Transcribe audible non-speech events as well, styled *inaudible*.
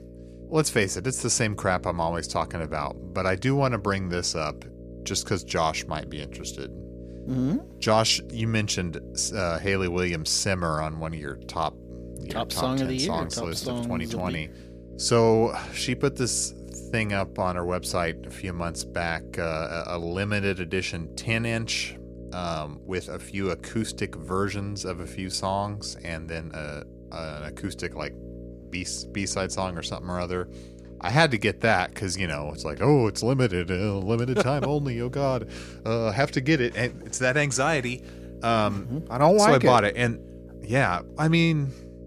Let's face it; it's the same crap I'm always talking about. But I do want to bring this up just because Josh might be interested. Mm-hmm. Josh, you mentioned uh, Haley Williams simmer on one of your top your top, top, song top ten of the year, songs top list songs of 2020. Of so she put this thing up on her website a few months back. Uh, a limited edition 10 inch um with a few acoustic versions of a few songs and then a, a an acoustic like b b-side song or something or other. I had to get that cuz you know it's like oh it's limited uh, limited time *laughs* only oh god uh have to get it and it's that anxiety um mm-hmm. I don't want like so bought it and yeah I mean